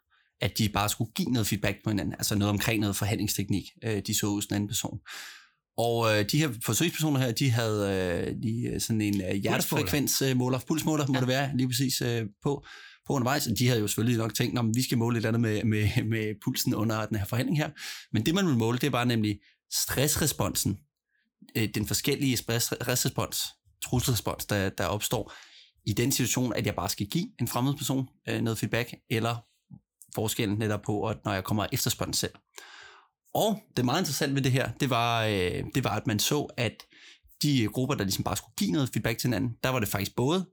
at de bare skulle give noget feedback på hinanden, altså noget omkring noget forhandlingsteknik, de så hos den anden person. Og de her forsøgspersoner her, de havde lige sådan en hjertefrekvensmåler, pulsmåler må det ja. være lige præcis på undervejs og de havde jo selvfølgelig nok tænkt at vi skal måle et eller andet med, med med pulsen under den her forhandling her, men det man ville måle det var nemlig stressresponsen, den forskellige stressrespons, trusselrespons, der, der opstår i den situation at jeg bare skal give en fremmed person noget feedback eller forskellen netop på, at når jeg kommer efter selv. Og det meget interessant ved det her, det var, det var at man så at de grupper der ligesom bare skulle give noget feedback til hinanden, der var det faktisk både